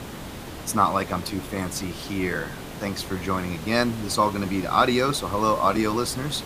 it's not like i'm too fancy here thanks for joining again this is all going to be the audio so hello audio listeners